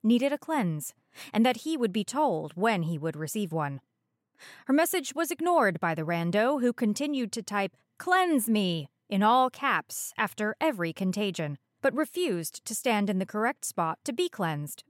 needed a cleanse and that he would be told when he would receive one her message was ignored by the rando who continued to type cleanse me in all caps after every contagion but refused to stand in the correct spot to be cleansed